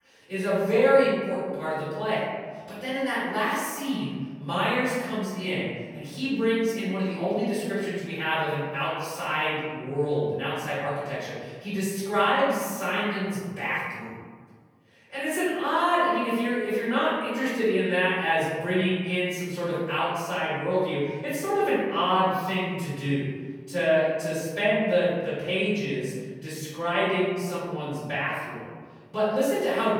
Is a very important part of the play. But then in that last scene, Myers comes in and he brings in one of the only descriptions we have of an outside world, an outside architecture. He describes Simon's bathroom and it's an odd i mean if you're if you're not interested in that as bringing in some sort of outside worldview it's sort of an odd thing to do to to spend the the pages describing someone's bathroom but listen to how